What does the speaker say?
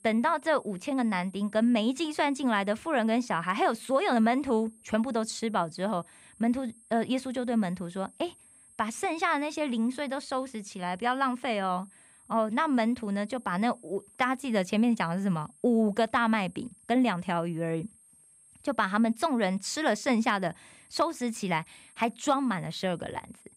等到这五千个男丁跟没计算进来的富人跟小孩，还有所有的门徒全部都吃饱之后，门徒呃，耶稣就对门徒说：“哎，把剩下的那些零碎都收拾起来，不要浪费哦。”哦，那门徒呢，就把那五大家记得前面讲的是什么？五个大麦饼跟两条鱼儿，就把他们众人吃了剩下的收拾起来，还装满了十二个篮子